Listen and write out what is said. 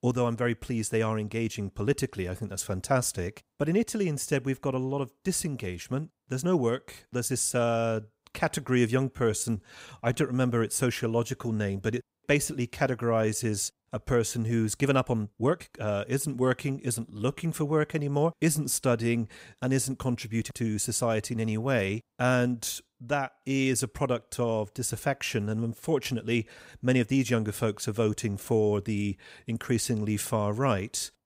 although I'm very pleased they are engaging politically. I think that's fantastic. But in Italy, instead, we've got a lot of disengagement. There's no work. There's this uh, category of young person, I don't remember its sociological name, but it basically categorizes a person who's given up on work uh, isn't working isn't looking for work anymore isn't studying and isn't contributing to society in any way and that is a product of disaffection and unfortunately many of these younger folks are voting for the increasingly far right